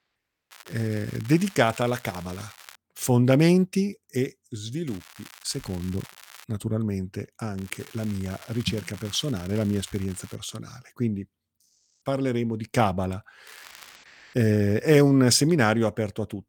eh, dedicata alla Cabala, fondamenti e sviluppi, secondo naturalmente anche la mia ricerca personale, la mia esperienza personale. Quindi parleremo di Cabala. Eh, è un seminario aperto a